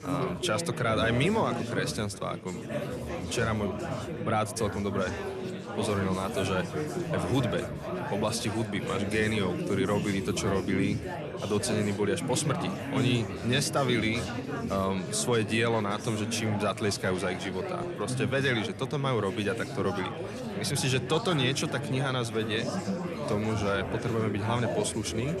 A častokrát aj mimo ako kresťanstva, ako včera môj brat celkom dobre upozornil na to, že aj v hudbe, v oblasti hudby, máš géniov, ktorí robili to, čo robili a docenení boli až po smrti. Oni mm-hmm. nestavili svoje dielo na tom, že čím zatleskajú za ich života. Proste mm-hmm. vedeli, že toto majú robiť a tak to robili. A myslím si, že toto niečo, tá kniha nás vedie k tomu, že potrebujeme byť hlavne poslušní